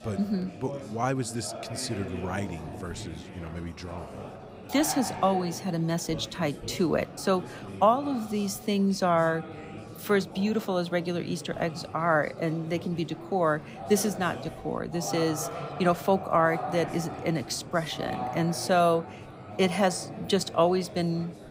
but mm-hmm. but why was this considered writing versus you know maybe drawing this has always had a message tied to it, so all of these things are, for as beautiful as regular Easter eggs are, and they can be decor. This is not decor. This is you know folk art that is an expression, and so it has just always been